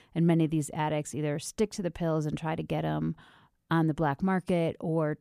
And many of these addicts either stick to the pills and try to get them on the black market or